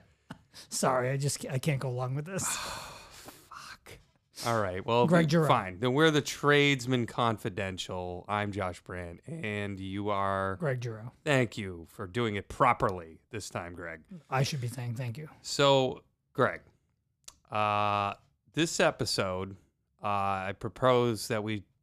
Sorry, I just I can't go along with this. Oh, fuck. All right. Well, Greg fine. Then we're the Tradesman Confidential. I'm Josh Brand, and you are Greg Juro. Thank you for doing it properly this time, Greg. I should be saying thank you. So, Greg. Uh this episode uh, I propose that we